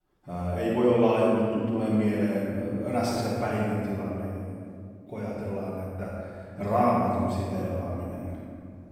Ää, ei voi olla, nyt tulee mieleen, räsäsen päivin tilanne, kun ajatellaan, että raamatun siteraaminen